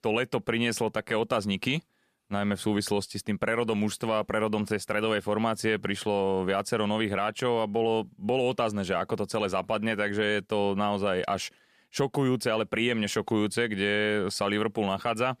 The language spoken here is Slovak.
to leto prinieslo také otázniky, najmä v súvislosti s tým prerodom mužstva, prerodom tej stredovej formácie, prišlo viacero nových hráčov a bolo, bolo otázne, že ako to celé zapadne, takže je to naozaj až šokujúce, ale príjemne šokujúce, kde sa Liverpool nachádza.